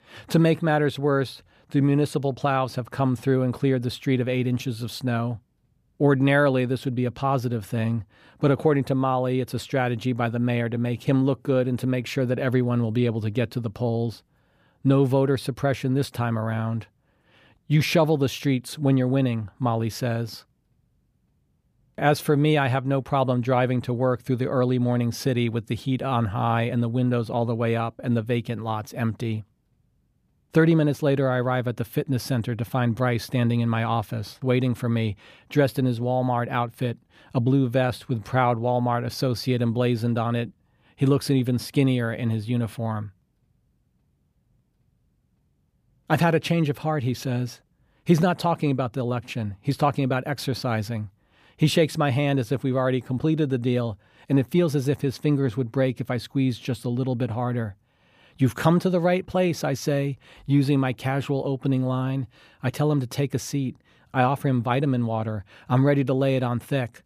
To make matters worse, the municipal plows have come through and cleared the street of eight inches of snow. Ordinarily, this would be a positive thing, but according to Molly, it's a strategy by the mayor to make him look good and to make sure that everyone will be able to get to the polls. No voter suppression this time around. You shovel the streets when you're winning, Molly says. As for me, I have no problem driving to work through the early morning city with the heat on high and the windows all the way up and the vacant lots empty. Thirty minutes later, I arrive at the fitness center to find Bryce standing in my office, waiting for me, dressed in his Walmart outfit, a blue vest with proud Walmart associate emblazoned on it. He looks even skinnier in his uniform. I've had a change of heart, he says. He's not talking about the election, he's talking about exercising. He shakes my hand as if we've already completed the deal, and it feels as if his fingers would break if I squeezed just a little bit harder. You've come to the right place, I say, using my casual opening line. I tell him to take a seat. I offer him vitamin water. I'm ready to lay it on thick.